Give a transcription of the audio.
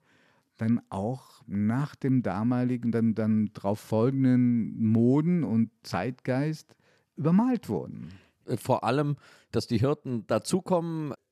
dann auch nach dem damaligen, dann darauf dann folgenden Moden und Zeitgeist übermalt wurden. Vor allem, dass die Hirten dazukommen,